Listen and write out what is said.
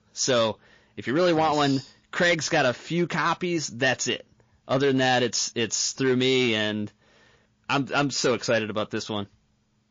So, if you really nice. want one, Craig's got a few copies. That's it. Other than that, it's it's through me, and I'm I'm so excited about this one.